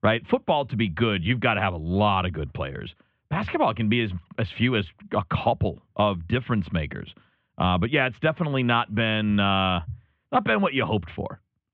right? Football to be good, you've got to have a lot of good players. Basketball can be as as few as a couple of difference makers. Uh, but yeah, it's definitely not been uh, not been what you hoped for.